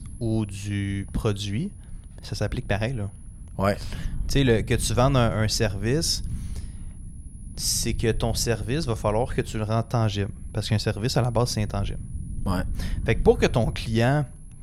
ou du produit, ça s'applique pareil, là? ouais Oui. T'sais, le que tu vends un, un service c'est que ton service va falloir que tu le rendes tangible parce qu'un service à la base c'est intangible ouais fait que pour que ton client